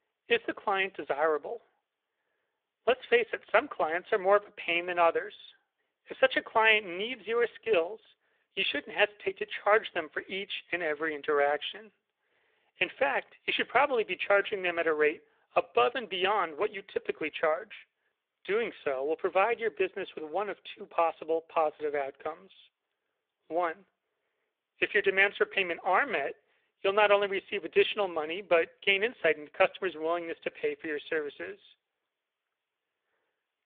Is the client desirable? Let's face it, some clients are more of a pain than others. If such a client needs your skills, you shouldn't hesitate to charge them for each and every interaction. In fact, you should probably be charging them at a rate above and beyond what you typically charge. Doing so will provide your business with one of two possible positive outcomes. One, if your demands for payment are met, you'll not only receive additional money, but gain insight into customers' willingness to pay for your services.